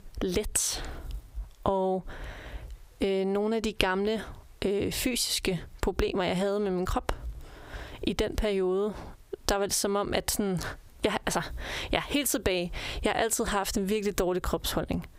let, og øh, nogle af de gamle øh, fysiske problemer, jeg havde med min krop, i den periode, der var det som om, at jeg ja, altså, ja, helt tilbage, jeg har altid haft en virkelig dårlig kropsholdning.